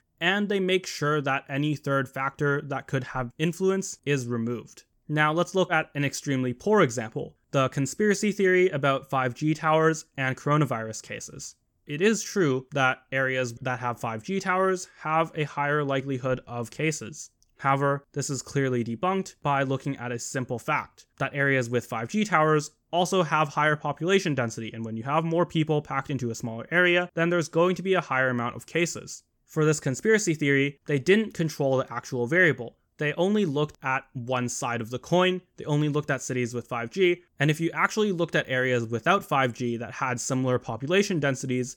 And they make sure that any third factor that could have influence is removed. Now, let's look at an extremely poor example the conspiracy theory about 5G towers and coronavirus cases. It is true that areas that have 5G towers have a higher likelihood of cases. However, this is clearly debunked by looking at a simple fact that areas with 5G towers also have higher population density, and when you have more people packed into a smaller area, then there's going to be a higher amount of cases. For this conspiracy theory, they didn't control the actual variable. They only looked at one side of the coin. They only looked at cities with 5G. And if you actually looked at areas without 5G that had similar population densities,